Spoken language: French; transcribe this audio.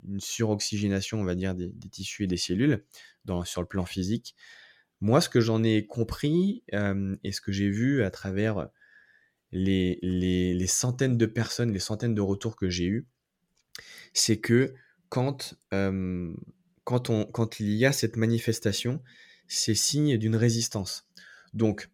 une suroxygénation, on va dire, des, des tissus et des cellules dans, sur le plan physique. Moi, ce que j'en ai compris euh, et ce que j'ai vu à travers les, les, les centaines de personnes, les centaines de retours que j'ai eu c'est que quand, euh, quand, on, quand il y a cette manifestation, c'est signe d'une résistance. Donc,